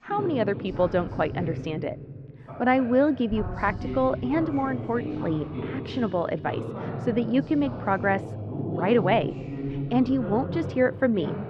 how many other people don't quite understand it. But I will give you practical and more importantly, actionable advice so that you can make progress right away. And you won't just hear it from me,